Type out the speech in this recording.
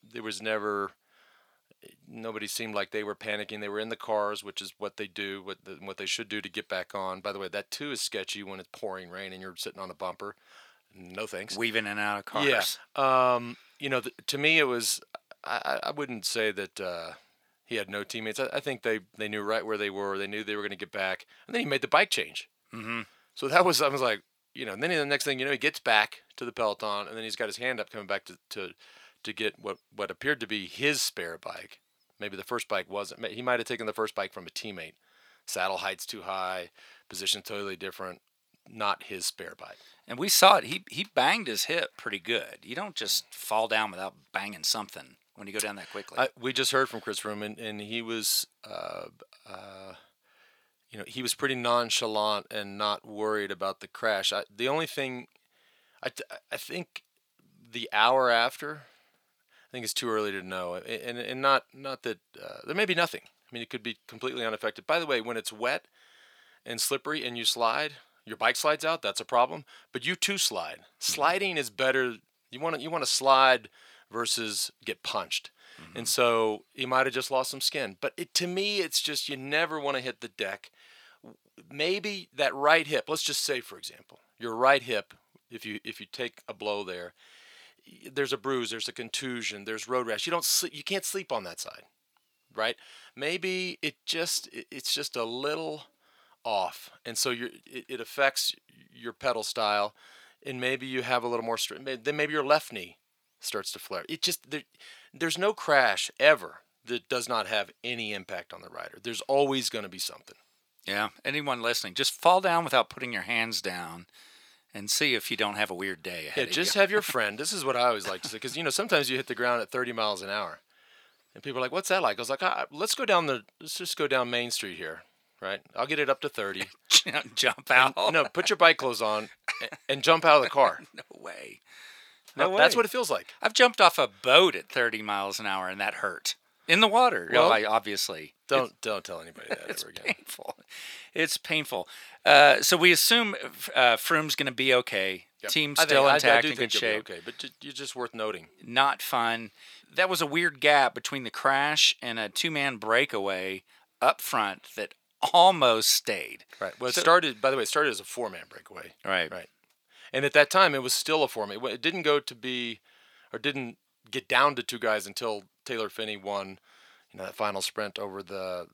There was never. Nobody seemed like they were panicking. They were in the cars, which is what they do. What the, what they should do to get back on. By the way, that too is sketchy when it's pouring rain and you're sitting on a bumper. No thanks. Weaving in and out of cars. Yes. Yeah. Um, you know, the, to me, it was. I, I wouldn't say that. Uh, he had no teammates. I think they, they knew right where they were. They knew they were going to get back. And then he made the bike change. Mm-hmm. So that was, I was like, you know, and then the next thing you know, he gets back to the Peloton. And then he's got his hand up coming back to to, to get what, what appeared to be his spare bike. Maybe the first bike wasn't. He might have taken the first bike from a teammate. Saddle height's too high. Position totally different. Not his spare bike. And we saw it. He, he banged his hip pretty good. You don't just fall down without banging something. When you go down that quickly, I, we just heard from Chris Room, and, and he was, uh, uh, you know, he was pretty nonchalant and not worried about the crash. I, the only thing, I, I, think, the hour after, I think it's too early to know. And and, and not not that uh, there may be nothing. I mean, it could be completely unaffected. By the way, when it's wet and slippery and you slide, your bike slides out. That's a problem. But you too slide. Mm-hmm. Sliding is better. You want you want to slide versus get punched mm-hmm. and so you might have just lost some skin but it to me it's just you never want to hit the deck maybe that right hip let's just say for example your right hip if you if you take a blow there there's a bruise there's a contusion there's road rash you don't sleep, you can't sleep on that side right maybe it just it, it's just a little off and so you're it, it affects your pedal style and maybe you have a little more strength then maybe your left knee Starts to flare. It just there, there's no crash ever that does not have any impact on the rider. There's always going to be something. Yeah. Anyone listening, just fall down without putting your hands down, and see if you don't have a weird day. Ahead yeah. Of just you. have your friend. This is what I always like to say because you know sometimes you hit the ground at thirty miles an hour, and people are like, "What's that like?" I was like, ah, "Let's go down the. Let's just go down Main Street here, right? I'll get it up to thirty. jump out. And, no. Put your bike clothes on, and, and jump out of the car. no way." No way. That's what it feels like. I've jumped off a boat at 30 miles an hour, and that hurt in the water. Well, well, I obviously, don't don't tell anybody that. It's ever again. painful. It's painful. Uh, so we assume uh, Froome's going to be okay. Yep. Team's I think, still intact, I, I do in think good shape. Be okay, but you're just worth noting. Not fun. That was a weird gap between the crash and a two-man breakaway up front that almost stayed. Right. Well, it so, started by the way, it started as a four-man breakaway. Right. Right. And at that time it was still a four-man. It didn't go to be or didn't get down to two guys until Taylor Finney won you know, that final sprint over the